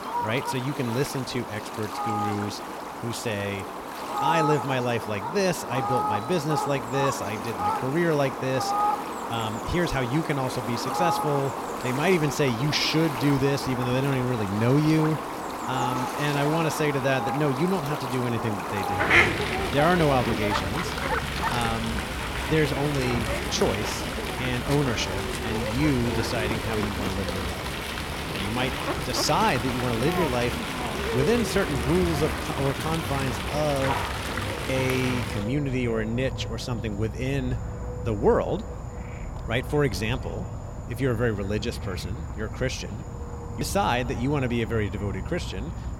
right? So you can listen to experts, gurus who say, I live my life like this. I built my business like this. I did my career like this. Um, here's how you can also be successful. They might even say you should do this, even though they don't even really know you. Um, and I want to say to that that no, you don't have to do anything that they do, right? There are no obligations. Um, there's only choice and ownership, and you deciding how you want to live your life. Now, you might decide that you want to live your life. Within certain rules of co- or confines of a community or a niche or something within the world, right? For example, if you're a very religious person, you're a Christian, you decide that you want to be a very devoted Christian,